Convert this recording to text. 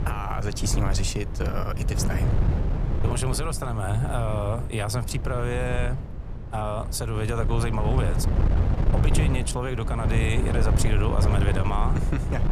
a začít s nimi řešit i ty vztahy. To tomu, že se dostaneme, já jsem v přípravě a se dověděl takovou zajímavou věc. Obyčejně člověk do Kanady jede za přírodu a za medvědama,